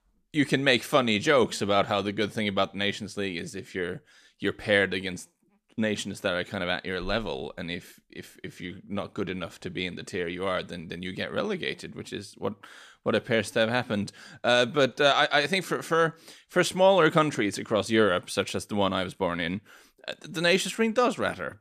you can make funny jokes about how the good thing about the Nations League is if you're you're paired against nations that are kind of at your level and if, if if you're not good enough to be in the tier you are then then you get relegated which is what what appears to have happened uh, but uh, i i think for for for smaller countries across europe such as the one i was born in uh, the Nations' Ring does ratter,